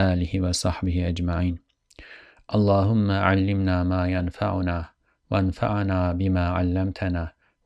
آله وصحبه أجمعين اللهم علمنا ما ينفعنا وانفعنا بما علمتنا